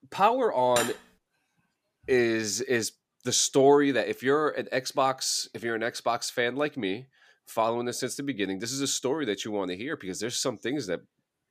power on is is the story that if you're an Xbox, if you're an Xbox fan like me, following this since the beginning, this is a story that you want to hear because there's some things that